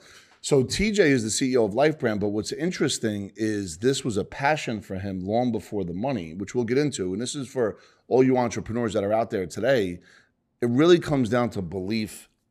so tj is the ceo of life brand but what's interesting is this was a passion for him long before the money which we'll get into and this is for all you entrepreneurs that are out there today it really comes down to belief